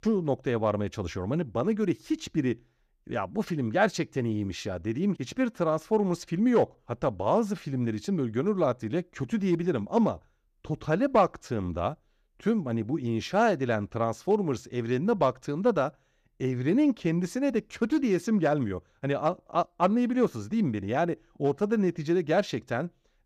Şu noktaya varmaya çalışıyorum. Hani bana göre hiçbiri ya bu film gerçekten iyiymiş ya dediğim hiçbir Transformers filmi yok. Hatta bazı filmler için böyle gönüllü ile kötü diyebilirim. Ama totale baktığımda tüm hani bu inşa edilen Transformers evrenine baktığımda da evrenin kendisine de kötü diyesim gelmiyor. Hani a, a, anlayabiliyorsunuz değil mi beni? Yani ortada neticede gerçekten